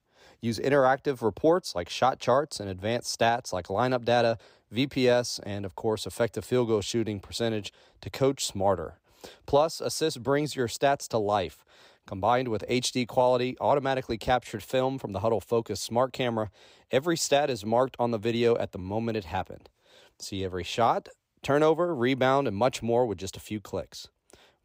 Use interactive reports like shot charts and advanced stats like lineup data, VPS, and of course, effective field goal shooting percentage to coach smarter. Plus, Assist brings your stats to life. Combined with HD quality, automatically captured film from the Huddle Focus smart camera, every stat is marked on the video at the moment it happened. See every shot, turnover, rebound, and much more with just a few clicks.